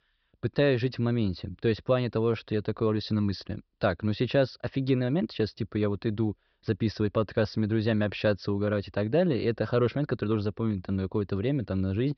Пытаюсь жить в моменте, то есть в плане того, что я такой улюсь на мысли. Так, ну сейчас офигенный момент. Сейчас, типа, я вот иду записывать моими друзьями, общаться, угорать и так далее. И это хороший момент, который должен запомнить на какое-то время, там, на